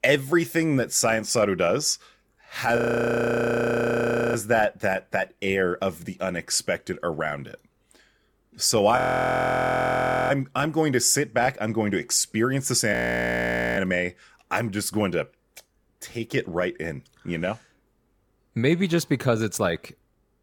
everything that Science Sato does has that that that air of the unexpected around it. So I'm I'm going to sit back. I'm going to experience this anime. I'm just going to. Take it right in, you know? Maybe just because it's like